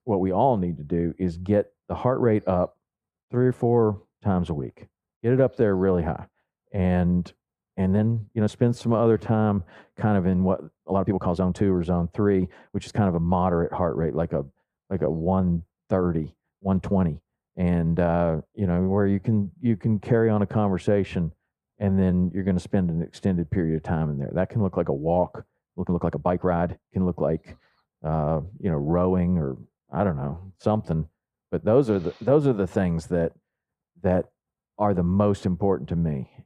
what we all need to do is get the heart rate up three or four times a week. Get it up there really high, and and then you know spend some other time kind of in what a lot of people call zone two or zone three, which is kind of a moderate heart rate, like a like a one thirty, one twenty. And uh, you know, where you can you can carry on a conversation and then you're gonna spend an extended period of time in there. That can look like a walk, look can look like a bike ride, can look like uh, you know, rowing or I don't know, something. But those are the those are the things that that are the most important to me.